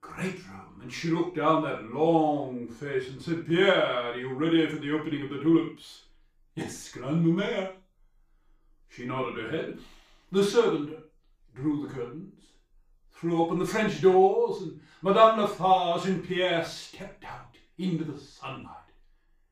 great room, and she looked down that long face and said, Pierre, are you ready for the opening of the tulips? Yes, grandmamma. She nodded her head. The servant drew the curtains, threw open the French doors, and Madame Lafarge and Pierre stepped out into the sunlight.